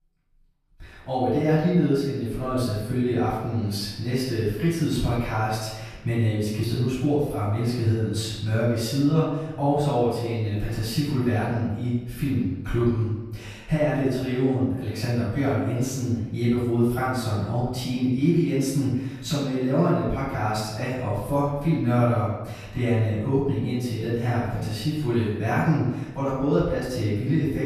Og det er ligeledes en fornøjelse at følge aftenens næste fritidspodcast, men vi skifter nu spor fra menneskehedens mørke sider og så over til en fantasifuld verden i filmklubben. Her er det trioen Alexander Bjørn Jensen, Jeppe Rode Fransson og Tine Eve Jensen, som laver en podcast af og for filmnørder. Det er en åbning ind til den her fantasifulde verden, hvor der både er plads til vilde